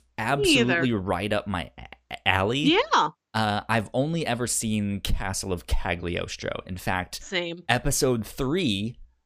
absolutely right up my a- alley. Yeah. Uh, I've only ever seen Castle of Cagliostro. In fact, same episode three.